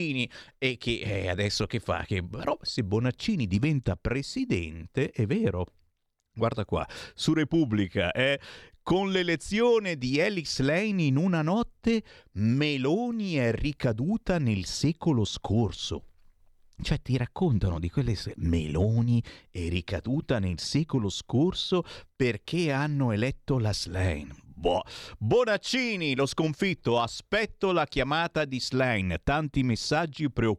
e che eh, adesso che fa? Che, però se Bonaccini diventa presidente, è vero. Guarda qua, su Repubblica, eh, con l'elezione di Alex Lane in una notte, Meloni è ricaduta nel secolo scorso. Cioè ti raccontano di quelle meloni e ricaduta nel secolo scorso perché hanno eletto la slane. Bonaccini lo sconfitto aspetto la chiamata di Slain tanti messaggi